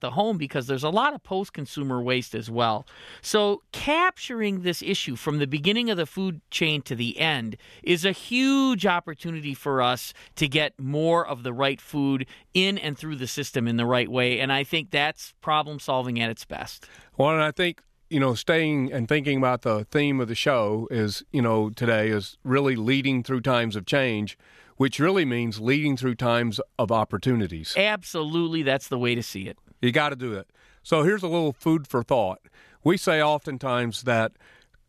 the home because there's a lot of post-consumer waste as well. So capturing this issue from the beginning of the food chain to the end is a huge opportunity for us to get more of the right food in and through the system in the right way. And I think that's problem solving at its best. Well, I think... You know, staying and thinking about the theme of the show is, you know, today is really leading through times of change, which really means leading through times of opportunities. Absolutely. That's the way to see it. You got to do it. So here's a little food for thought. We say oftentimes that